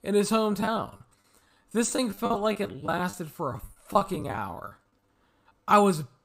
in his hometown. This thing felt like it lasted for a fucking hour. I was